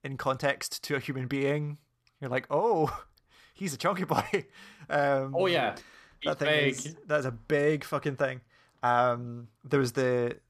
in context to a human being, you're like, "Oh, he's a chunky boy." Um, oh yeah. He's that thing. Is, That's is a big fucking thing. Um, there was the